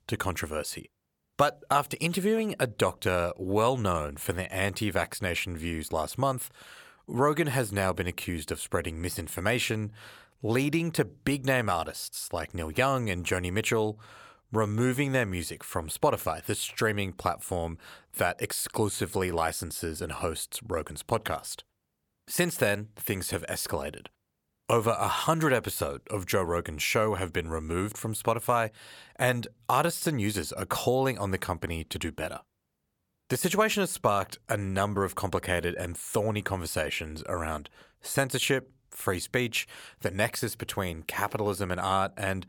to controversy. But after interviewing a doctor well known for their anti vaccination views last month, Rogan has now been accused of spreading misinformation. Leading to big name artists like Neil Young and Joni Mitchell removing their music from Spotify, the streaming platform that exclusively licenses and hosts Rogan's podcast. Since then, things have escalated. Over 100 episodes of Joe Rogan's show have been removed from Spotify, and artists and users are calling on the company to do better. The situation has sparked a number of complicated and thorny conversations around censorship. Free speech, the nexus between capitalism and art, and